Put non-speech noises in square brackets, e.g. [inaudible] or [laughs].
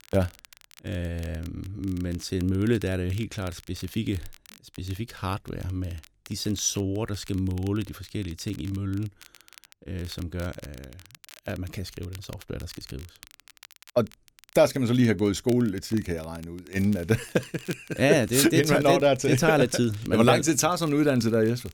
Ja. Øh, men til en mølle, der er det jo helt klart specifikke, specifik hardware med de sensorer, der skal måle de forskellige ting i møllen, øh, som gør, øh, at man kan skrive den software, der skal skrives. Og der skal man så lige have gået i skole lidt tid, kan jeg regne ud, inden at... [laughs] ja, det, det, det, det, det tager lidt tid. Men ja, hvor lang tid tager sådan en uddannelse der, Jesper?